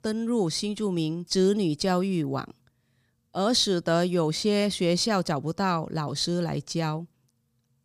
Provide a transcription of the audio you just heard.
登入新著名子女教育网。而使得有些学校找不到老师来教